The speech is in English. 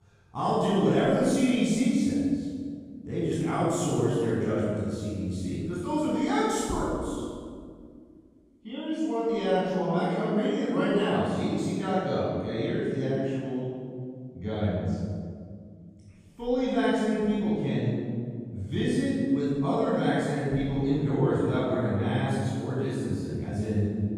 I'll do whatever the CDC says. They just outsource their judgment to the CDC because those are the experts. Here's what the actual, I'm actually, I'm reading it right now, cdc.gov. Okay. Here's the actual guidance. Fully vaccinated people can. Visit with other vaccinated people indoors without wearing masks or distancing, as in